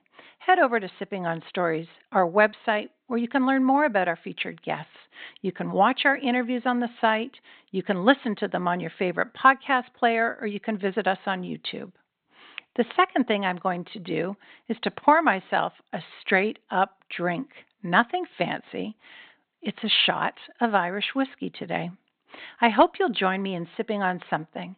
Head over to Sipping on Stories, our website, where you can learn more about our featured guests. You can watch our interviews on the site, you can listen to them on your favorite podcast player, or you can visit us on YouTube. The second thing I'm going to do is to pour myself a straight up drink, nothing fancy. It's a shot of Irish whiskey today. I hope you'll join me in sipping on something.